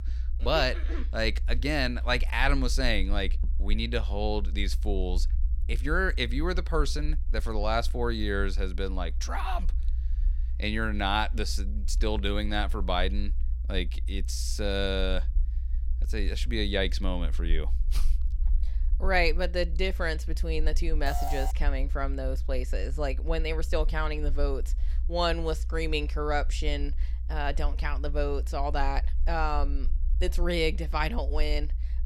But, like, again, like Adam was saying, like, we need to hold these fools. If you're if you were the person that for the last four years has been like Trump and you're not this, still doing that for Biden, like it's uh that's a that should be a yikes moment for you. right. But the difference between the two messages coming from those places, like when they were still counting the votes, one was screaming corruption, uh, don't count the votes, all that. Um, it's rigged if I don't win.